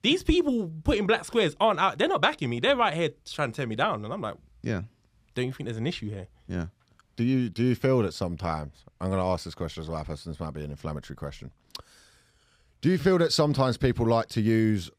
these people putting black squares on out they're not backing me they're right here trying to tear me down and i'm like yeah don't you think there's an issue here yeah do you do you feel that sometimes i'm gonna ask this question as well person this might be an inflammatory question do you feel that sometimes people like to use